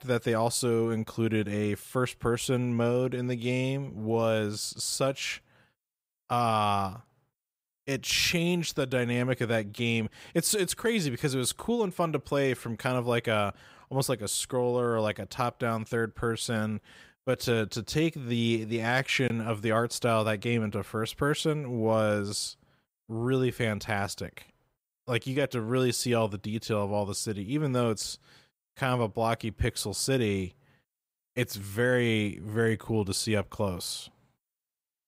that they also included a first-person mode in the game was such. uh it changed the dynamic of that game. It's it's crazy because it was cool and fun to play from kind of like a almost like a scroller or like a top-down third-person but to, to take the, the action of the art style of that game into first person was really fantastic like you got to really see all the detail of all the city even though it's kind of a blocky pixel city it's very very cool to see up close